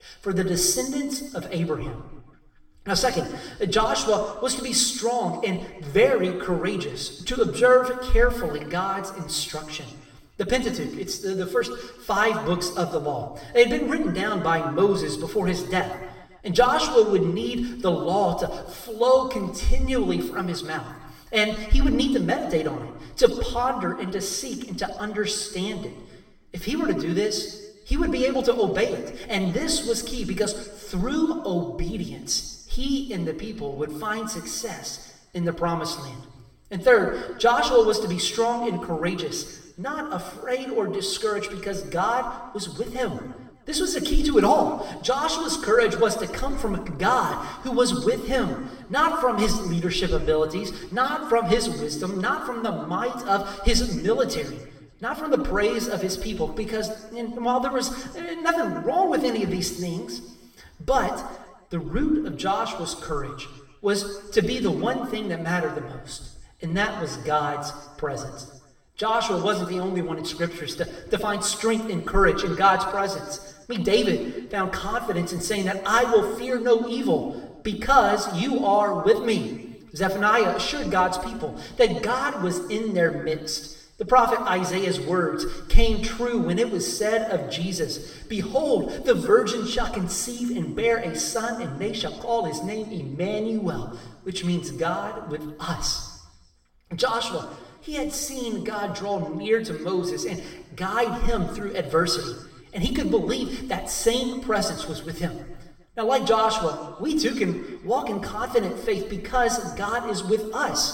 for the descendants of Abraham. Now, second, Joshua was to be strong and very courageous to observe carefully God's instruction. The Pentateuch, it's the, the first five books of the law. They had been written down by Moses before his death. And Joshua would need the law to flow continually from his mouth. And he would need to meditate on it, to ponder and to seek and to understand it. If he were to do this, he would be able to obey it. And this was key because through obedience, he and the people would find success in the promised land. And third, Joshua was to be strong and courageous, not afraid or discouraged because God was with him. This was the key to it all. Joshua's courage was to come from God who was with him, not from his leadership abilities, not from his wisdom, not from the might of his military, not from the praise of his people, because while there was nothing wrong with any of these things, but the root of Joshua's courage was to be the one thing that mattered the most, and that was God's presence. Joshua wasn't the only one in scriptures to, to find strength and courage in God's presence. I mean, David found confidence in saying that I will fear no evil because you are with me. Zephaniah assured God's people that God was in their midst. The prophet Isaiah's words came true when it was said of Jesus Behold, the virgin shall conceive and bear a son, and they shall call his name Emmanuel, which means God with us. Joshua, he had seen God draw near to Moses and guide him through adversity, and he could believe that same presence was with him. Now, like Joshua, we too can walk in confident faith because God is with us.